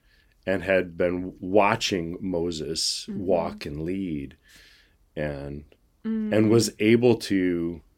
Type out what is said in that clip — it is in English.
and had been watching Moses mm-hmm. walk and lead, and mm. and was able to